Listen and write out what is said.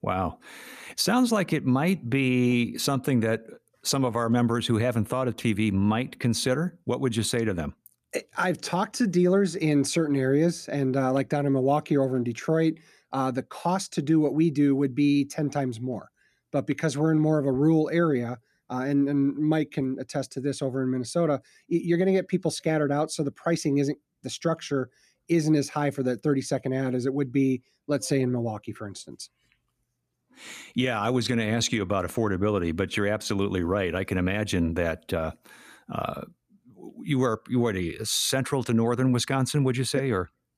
Wow. Sounds like it might be something that some of our members who haven't thought of TV might consider. What would you say to them? i've talked to dealers in certain areas and uh, like down in milwaukee or over in detroit uh, the cost to do what we do would be 10 times more but because we're in more of a rural area uh, and, and mike can attest to this over in minnesota you're going to get people scattered out so the pricing isn't the structure isn't as high for the 30 second ad as it would be let's say in milwaukee for instance yeah i was going to ask you about affordability but you're absolutely right i can imagine that uh, uh, you were you were central to northern wisconsin would you say or